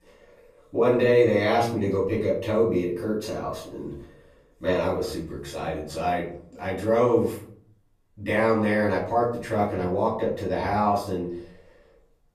one day they asked me to go pick up Toby at Kurt's house, and man, I was super excited. So I i drove down there and I parked the truck and I walked up to the house, and